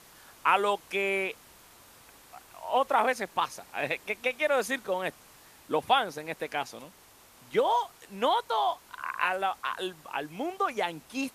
a lo que otras veces pasa. ¿Qué, ¿Qué quiero decir con esto? Los fans en este caso, ¿no? Yo noto a la, a la, al mundo